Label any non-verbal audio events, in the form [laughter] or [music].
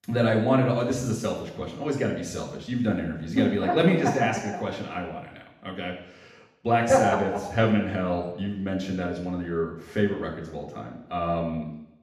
that I wanted oh, this is a selfish question. Always gotta be selfish. You've done interviews, you gotta be like, [laughs] let me just ask the question I want to know. Okay. Black Sabbath, [laughs] Heaven and Hell. You've mentioned that as one of your favorite records of all time. Um